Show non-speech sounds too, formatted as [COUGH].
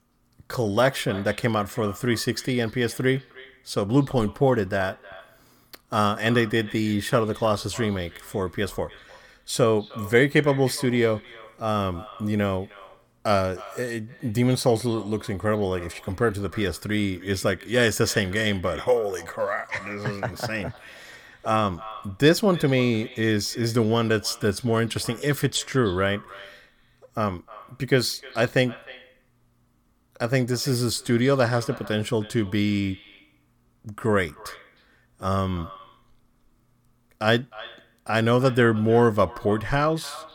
collection that came out for the 360 and ps3 so blue point ported that uh and they did the shadow of the colossus remake for ps4 so very capable studio um you know uh, Demon Souls looks incredible. Like if you compare it to the PS Three, it's like yeah, it's the same game, but holy crap, this is insane. [LAUGHS] um, this one to me is is the one that's that's more interesting if it's true, right? Um, because I think I think this is a studio that has the potential to be great. Um. I, I know that they're more of a port house